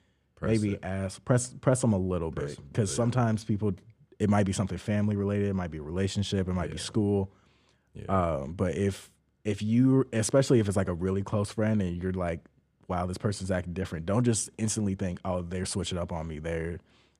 press maybe it. ask press press them a little press bit because yeah. sometimes people it might be something family related, it might be a relationship, it might yeah. be school, yeah. um, but if if you especially if it's like a really close friend and you're like, "Wow, this person's acting different, don't just instantly think, "Oh, they're switching up on me. they're